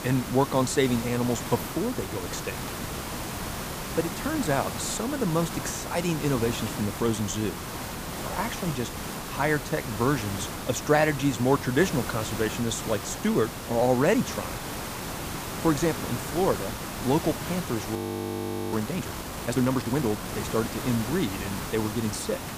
and work on saving animals before they go extinct. But it turns out some of the most exciting innovations from the Frozen Zoo are actually just higher tech versions of strategies more traditional conservationists like Stewart are already trying. For example, in Florida, local panthers were endangered. As their numbers dwindled, they started to inbreed and they were getting sick.